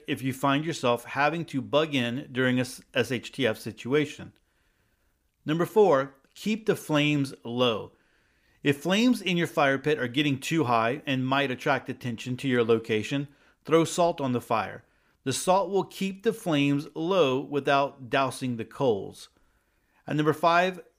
if you find yourself having to bug in during a SHTF situation. Number four, keep the flames low. If flames in your fire pit are getting too high and might attract attention to your location, throw salt on the fire. The salt will keep the flames low without dousing the coals. And number five,